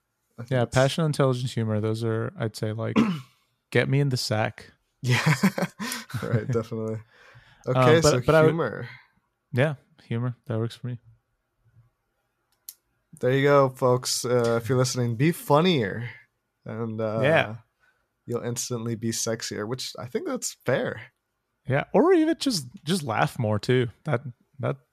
yeah, that's... passion, intelligence, humor. Those are I'd say like, get me in the sack. Yeah, right, definitely. Okay, um, but, so but humor. I would, yeah, humor that works for me. There you go, folks. Uh, if you're listening, be funnier, and uh, yeah, you'll instantly be sexier. Which I think that's fair. Yeah, or even just just laugh more too. That that